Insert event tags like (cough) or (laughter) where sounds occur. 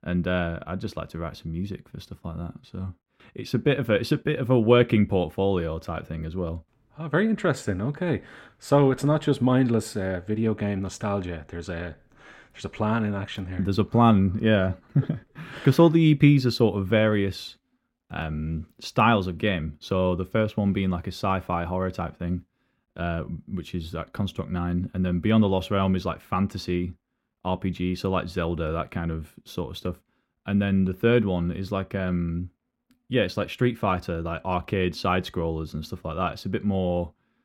and uh, I'd just like to write some music for stuff like that. So it's a bit of a it's a bit of a working portfolio type thing as well Oh, very interesting okay so it's not just mindless uh, video game nostalgia there's a there's a plan in action here there's a plan yeah because (laughs) all the eps are sort of various um, styles of game so the first one being like a sci-fi horror type thing uh, which is like construct 9 and then beyond the lost realm is like fantasy rpg so like zelda that kind of sort of stuff and then the third one is like um, yeah, it's like Street Fighter, like arcade side scrollers and stuff like that. It's a bit more